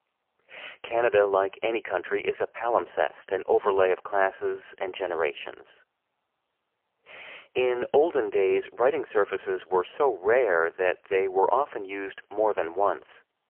Canada, like any country, is a palimpsest, an overlay of classes and generations. In olden days, writing surfaces were so rare that they were often used more than once.